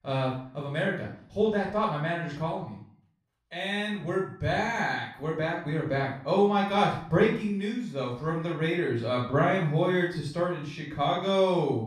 of of America. Hold that thought, my manager's calling me and we're back we're back we are back oh my gosh breaking news though from the raiders uh brian hoyer to start in chicago